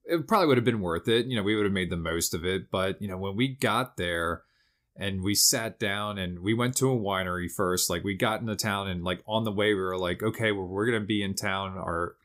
it probably would have been worth it. You know, we would have made the most of it. But, you know, when we got there and we sat down and we went to a winery first, like we got in the town and, like, on the way, we were like, okay, well, we're going to be in town or